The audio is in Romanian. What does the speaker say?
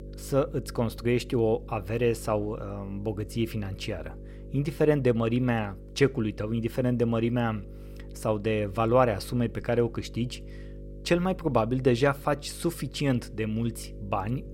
să îți construiești o avere sau bogăție financiară. Indiferent de mărimea cecului tău, indiferent de mărimea sau de valoarea sumei pe care o câștigi, cel mai probabil deja faci suficient de mulți bani